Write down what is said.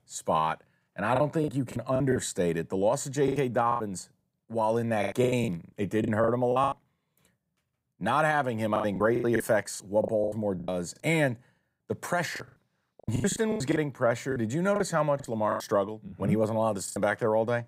spot. And I don't think you can understate it. The loss of J.K. Dobbins while in that game, it didn't hurt him a lot. Not having him, I think, greatly affects what Baltimore does and the pressure. When Houston was getting pressure, did you notice how much Lamar struggled mm-hmm. when he wasn't allowed to stand back there all day?